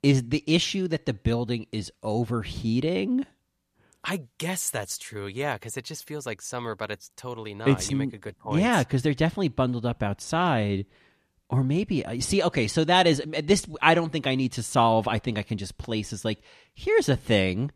is the issue that the building is overheating? I guess that's true, yeah, because it just feels like summer, but it's totally not. It's, you make a good point. Yeah, because they're definitely bundled up outside. Or maybe—see, okay, so that is—this I don't think I need to solve. I think I can just place as, like, here's a thing,